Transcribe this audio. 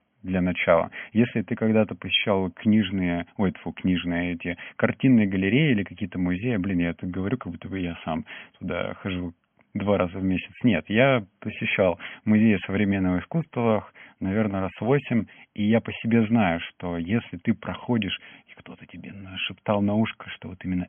для начала. Если ты когда-то посещал книжные, ой, фу, книжные эти картинные галереи или какие-то музеи, блин, я так говорю, как будто бы я сам туда хожу два раза в месяц. Нет, я посещал музеи современного искусства, наверное, раз восемь, и я по себе знаю, что если ты проходишь, и кто-то тебе нашептал на ушко, что вот именно